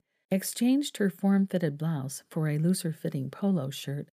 exchanged her form-fitted blouse for a looser-fitting polo shirt